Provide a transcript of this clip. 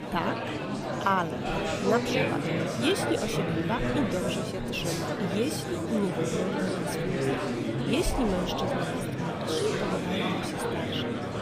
tak, ale. Na przykład, jeśli o siebie dba i dobrze się trzyma, jeśli nie wygląda na swój wiek, jeśli mężczyzna jest młodszy i podobają mu się starsze.